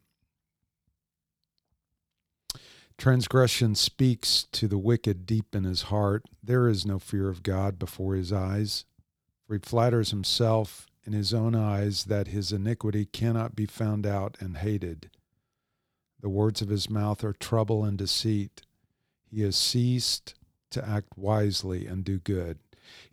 transgression speaks to the wicked deep in his heart. there is no fear of god before his eyes. Where he flatters himself in his own eyes that his iniquity cannot be found out and hated. The words of his mouth are trouble and deceit. He has ceased to act wisely and do good.